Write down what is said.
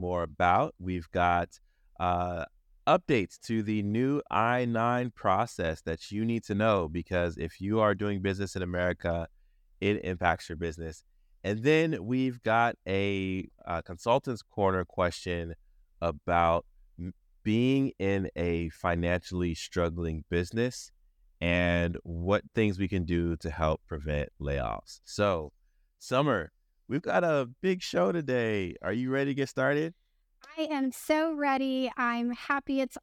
about. We've got uh, updates to the new I 9 process that you need to know because if you are doing business in America, it impacts your business. And then we've got a, a consultant's corner question about being in a financially struggling business and what things we can do to help prevent layoffs. So, summer we've got a big show today are you ready to get started i am so ready i'm happy it's